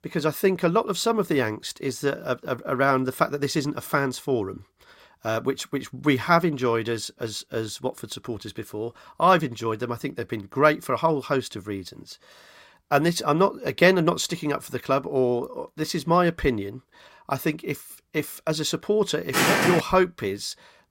because i think a lot of some of the angst is that, uh, around the fact that this isn't a fans forum uh, which which we have enjoyed as, as as watford supporters before i've enjoyed them i think they've been great for a whole host of reasons and this i'm not again i'm not sticking up for the club or, or this is my opinion i think if if as a supporter if what your hope is